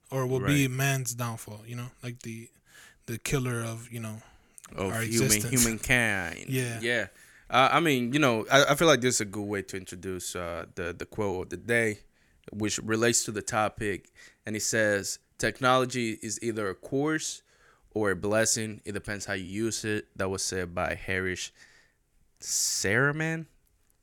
or will right. be a man's downfall you know like the the killer of you know of our existence. human humankind yeah yeah uh, i mean you know I, I feel like this is a good way to introduce uh, the the quote of the day which relates to the topic and it says technology is either a course or a blessing it depends how you use it that was said by Harish Sarahman